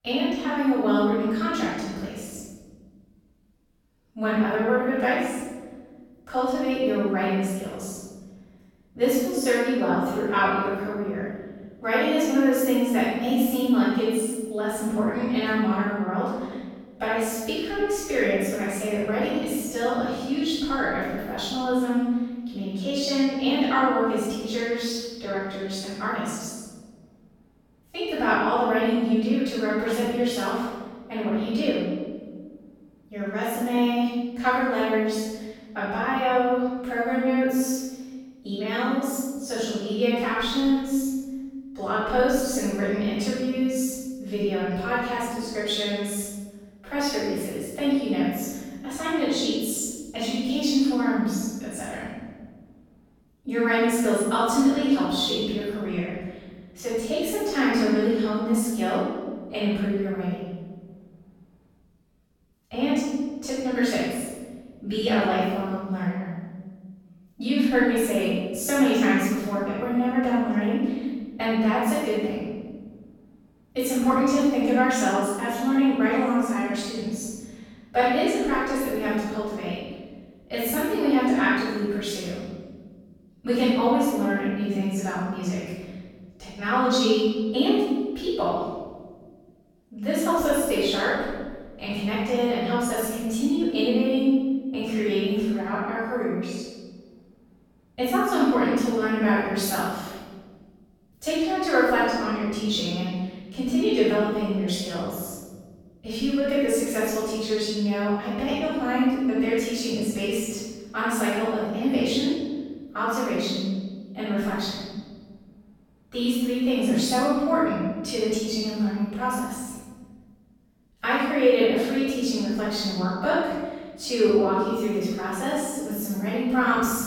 and having a well written contract in place. One other word of advice cultivate your writing skills. This will serve you well throughout your career. Writing is one of those things that may seem like it's less important in our modern world. But I speak from experience when I say that writing is still a huge part of professionalism, communication, and our work as teachers, directors, and artists. Think about all the writing you do to represent yourself and what you do your resume, cover letters, a bio, program notes, emails, social media captions, blog posts and written interviews, video and podcast descriptions. Press releases, thank you notes, assignment sheets, adjudication forms, etc. Your writing skills ultimately help shape your career. So take some time to really hone this skill and improve your writing. And tip number six be a lifelong learner. You've heard me say so many times before that we're never done learning, and that's a good thing. It's important to think of ourselves as learning right alongside our students, but it is a practice that we have to cultivate. It's something we have to actively pursue. We can always learn new things about music, technology, and people. This helps us stay sharp and connected and helps us continue innovating and creating throughout our careers. It's also important to learn about yourself. Take time to reflect on your teaching and continue developing your skills. If you look at the successful teachers you know, I bet you'll find that their teaching is based on a cycle of innovation, observation, and reflection. These three things are so important to the teaching and learning process. I created a free teaching reflection workbook to walk you through this process with some writing prompts